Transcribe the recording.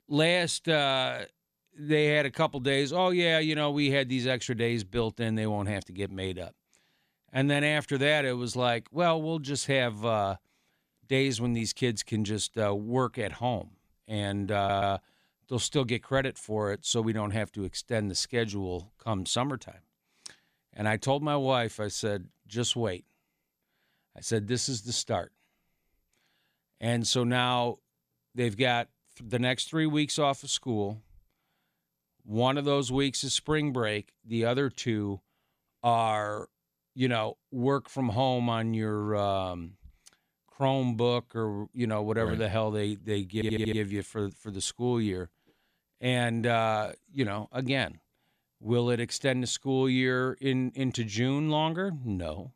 last, uh, they had a couple days. Oh, yeah, you know, we had these extra days built in. They won't have to get made up. And then after that, it was like, well, we'll just have. Uh, Days when these kids can just uh, work at home and uh, they'll still get credit for it, so we don't have to extend the schedule come summertime. And I told my wife, I said, just wait. I said, this is the start. And so now they've got the next three weeks off of school. One of those weeks is spring break, the other two are, you know, work from home on your, um, Chromebook or you know whatever right. the hell they, they give you for for the school year, and uh, you know again, will it extend the school year in into June longer? No,